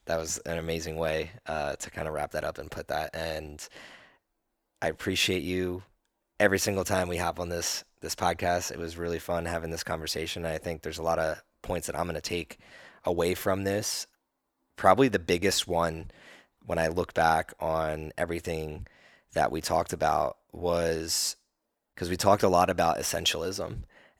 That was an amazing way uh, to kind of wrap that up and put that and I appreciate you every single time we have on this this podcast. It was really fun having this conversation. I think there's a lot of points that I'm going to take away from this. Probably the biggest one when I look back on everything that we talked about was because we talked a lot about essentialism